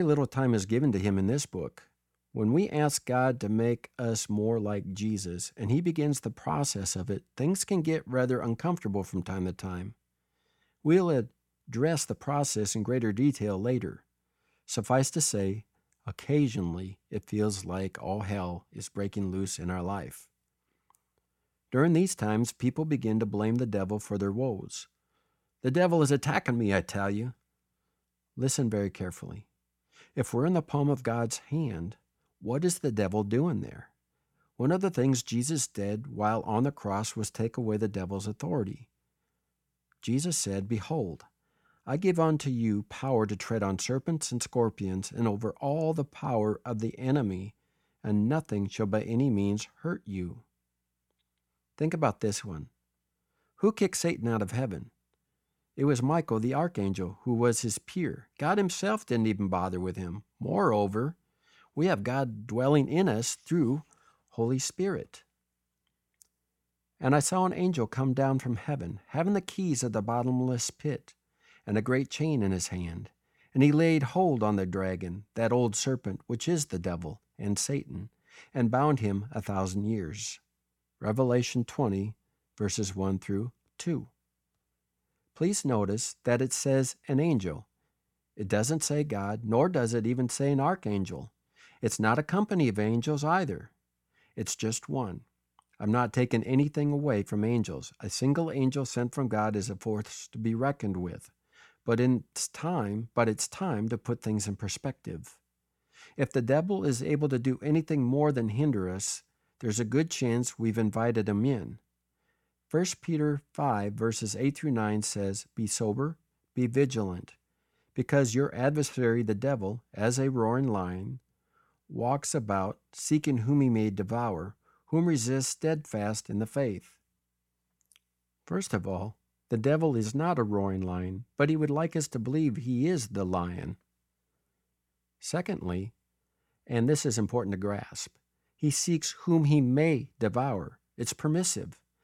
little time is given to him in this book. When we ask God to make us more like Jesus and he begins the process of it, things can get rather uncomfortable from time to time. We'll let Dress the process in greater detail later. Suffice to say, occasionally it feels like all hell is breaking loose in our life. During these times, people begin to blame the devil for their woes. The devil is attacking me, I tell you. Listen very carefully. If we're in the palm of God's hand, what is the devil doing there? One of the things Jesus did while on the cross was take away the devil's authority. Jesus said, Behold, i give unto you power to tread on serpents and scorpions and over all the power of the enemy and nothing shall by any means hurt you. think about this one who kicked satan out of heaven it was michael the archangel who was his peer god himself didn't even bother with him moreover we have god dwelling in us through holy spirit. and i saw an angel come down from heaven having the keys of the bottomless pit and a great chain in his hand and he laid hold on the dragon that old serpent which is the devil and satan and bound him a thousand years revelation twenty verses one through two. please notice that it says an angel it doesn't say god nor does it even say an archangel it's not a company of angels either it's just one i'm not taking anything away from angels a single angel sent from god is a force to be reckoned with but it's time but it's time to put things in perspective if the devil is able to do anything more than hinder us there's a good chance we've invited him in first peter 5 verses 8 through 9 says be sober be vigilant because your adversary the devil as a roaring lion walks about seeking whom he may devour whom resist steadfast in the faith. first of all. The devil is not a roaring lion, but he would like us to believe he is the lion. Secondly, and this is important to grasp, he seeks whom he may devour. It's permissive.